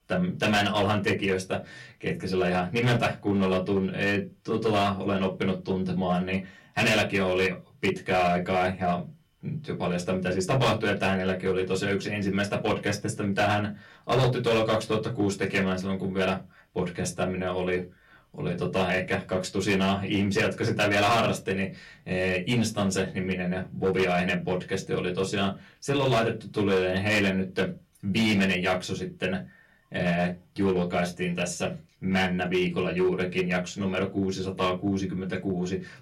tämän alhan tekijöistä, ketkä sillä ihan nimeltä kunnolla tun, ei, tuota, olen oppinut tuntemaan, niin hänelläkin oli pitkää aikaa ja nyt jo paljon sitä, mitä siis tapahtui, että hänelläkin oli tosiaan yksi ensimmäistä podcastista, mitä hän aloitti tuolla 2006 tekemään, silloin kun vielä podcastaminen oli, oli tota, ehkä kaksi tusinaa ihmisiä, jotka sitä vielä harrasti, niin e, Instance-niminen ja Bobi aiheinen podcasti oli tosiaan silloin laitettu tuli ja heille nyt viimeinen jakso sitten e, julkaistiin tässä Männä viikolla juurikin jakso numero 666,